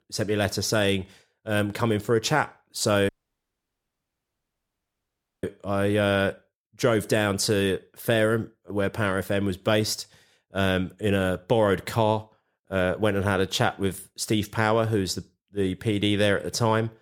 sent me a letter saying, um, coming for a chat. So I, uh, drove down to Fairham where power FM was based, um, in a borrowed car, uh, went and had a chat with Steve power. Who's the, the PD there at the time.